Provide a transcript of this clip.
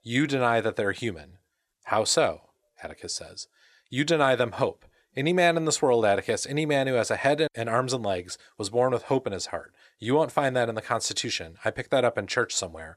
you deny that they're human." "how so?" atticus says. "you deny them hope. any man in this world, atticus, any man who has a head and arms and legs, was born with hope in his heart. you won't find that in the constitution. i picked that up in church somewhere.